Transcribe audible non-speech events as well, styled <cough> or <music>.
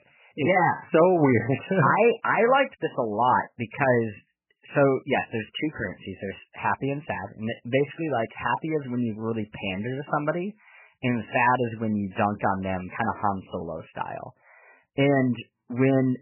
yeah, so weird. <laughs> I, I liked this a lot because so yes, there's two currencies. There's happy and sad, and basically like happy is when you really pander to somebody, and sad is when you dunk on them, kind of Han Solo style. And when